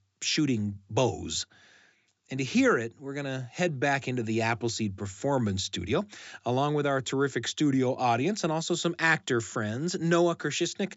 shooting bows. And to hear it, we're going to head back into the Appleseed Performance Studio along with our terrific studio audience and also some actor friends, Noah Krschisnik,